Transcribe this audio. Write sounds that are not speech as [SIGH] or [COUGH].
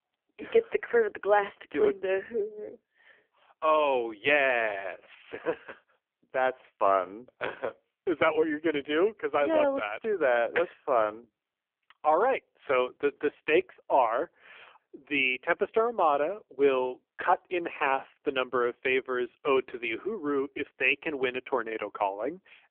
You get the crew of the glass to, to clean a- the Uhuru. Oh, yes. [LAUGHS] That's fun. [LAUGHS] is that what you're gonna do? Cause I yeah, love let's that. Let's do that. That's fun. [LAUGHS] All right. So the the stakes are the Tempest Armada will cut in half the number of favors owed to the Uhuru if they can win a tornado calling.